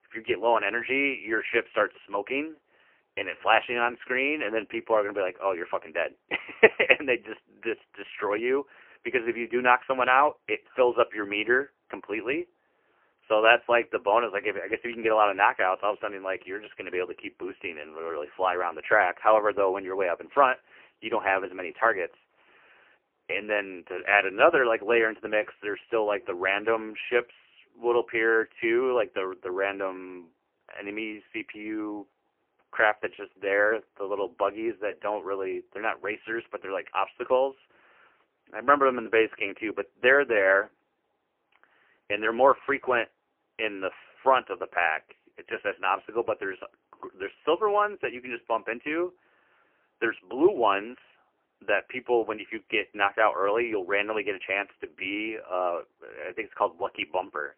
if you get low on energy, your ship starts smoking and it flashing on screen, and then people are gonna be like, oh, you're fucking dead, and they just just destroy you because if you do knock someone out, it fills up your meter completely. So that's like the bonus. Like if I guess if you can get a lot of knockouts, all of a sudden like you're just gonna be able to keep boosting and really fly around the track. However though when you're way up in front, you don't have as many targets. And then to add another like layer into the mix, there's still like the random ships would appear too, like the the random enemy CPU crap that's just there. The little buggies that don't really they're not racers, but they're like obstacles. I remember them in the base game too, but they're there. And they're more frequent in the front of the pack. It just as an obstacle, but there's there's silver ones that you can just bump into. There's blue ones that people when if you get knocked out early, you'll randomly get a chance to be. Uh, I think it's called lucky bumper,